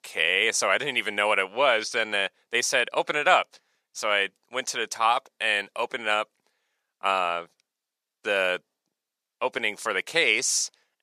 So I didn't even know what it was. Then uh, they said, open it up. So I went to the top and opened up uh, the opening for the case